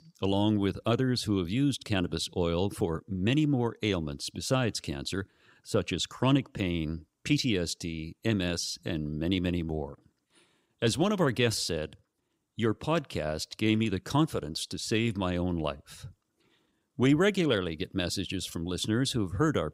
along with others who have used cannabis oil for many more ailments besides cancer, such as chronic pain, PTSD, MS, and many, many more. As one of our guests said, Your podcast gave me the confidence to save my own life. We regularly get messages from listeners who have heard our